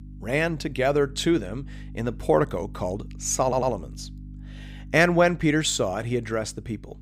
ran together to them in the portico called Solomon's. And when Peter saw it, he addressed the people